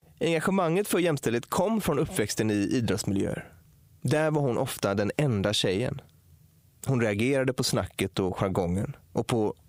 Engagemanget för jämställdhet kom från uppväxten i idrottsmiljöer. Där var hon ofta den enda tjejen. Hon reagerade på snacket och jargongen och på